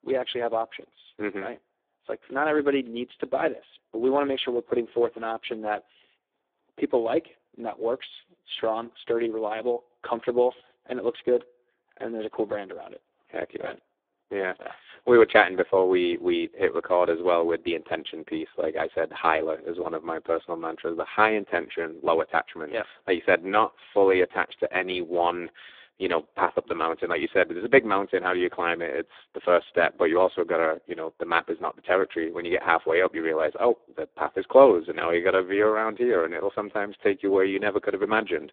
we actually have options, mm-hmm. right? It's like not everybody needs to buy this, but we want to make sure we're putting forth an option that people like. And that works it's strong sturdy reliable comfortable and it looks good and there's a cool brand around it Heck yeah. Right. Yeah. yeah we were chatting before we we hit record as well with the intention piece like i said hyla is one of my personal mantras the high intention low attachment yeah like you said not fully attached to any one you know path up the mountain like you said there's a big mountain how do you climb it it's the first step but you also gotta you know the map is not the territory when you get halfway up you realize oh the path is closed and now you gotta view around here and it'll sometimes take you where you never could have imagined